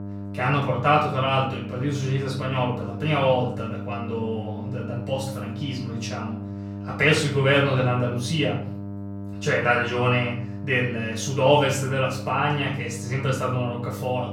che hanno portato tra l'altro il Partito Socialista Spagnolo per la prima volta da quando, da, dal post franchismo diciamo ha perso il governo dell'Andalusia cioè la regione del sud-ovest della Spagna che è sempre stata una